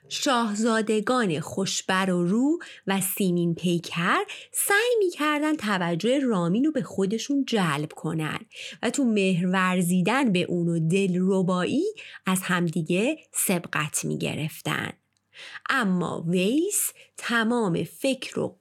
شاهزادگان خوشبر و رو و سیمین پیکر سعی میکردن توجه رامین رو به خودشون جلب کنن و تو مهر ورزیدن به اون و دل ربایی از همدیگه سبقت میگرفتن اما ویس تمام فکر و